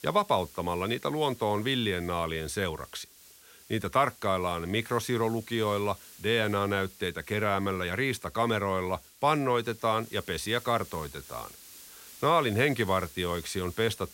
ja vapauttamalla niitä luontoon villien naalien seuraksi. Niitä tarkkaillaan mikrosirolukioilla, DNA-näytteitä keräämällä ja riistakameroilla, pannoitetaan ja pesiä kartoitetaan. Naalin henkivartioiksi on